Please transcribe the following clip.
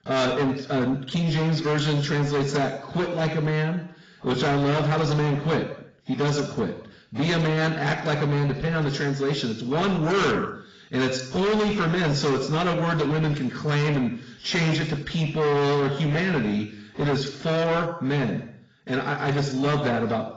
uh in uh, king james version translates that quit like a man which i love how does a man quit he doesn't quit be a man act like a man depending on the translation it's one word and it's only for men so it's not a word that women can claim and change it to people or humanity it is for men and i, I just love that about